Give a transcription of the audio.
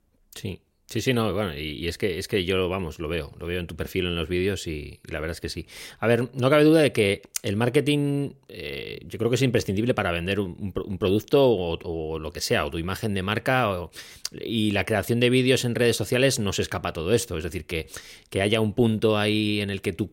Sí. Sí, sí, no, bueno, y, y es que es que yo vamos, lo veo, lo veo en tu perfil, en los vídeos y, y la verdad es que sí. A ver, no cabe duda de que el marketing, eh, yo creo que es imprescindible para vender un, un, un producto o, o lo que sea o tu imagen de marca o, y la creación de vídeos en redes sociales no se escapa todo esto. Es decir, que, que haya un punto ahí en el que tú